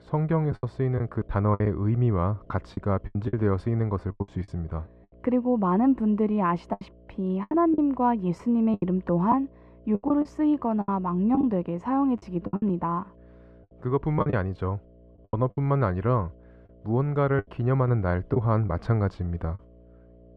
성경에서 쓰이는 그 단어의 의미와 가치가 변질되어 쓰이는 것을 볼수 있습니다. 그리고 많은 분들이 아시다시피 하나님과 예수님의 이름 또한 요구를 쓰이거나 망령되게 사용해지기도 합니다. 그것뿐만이 아니죠. 언어뿐만 아니라 무언가를 기념하는 날 또한 마찬가지입니다.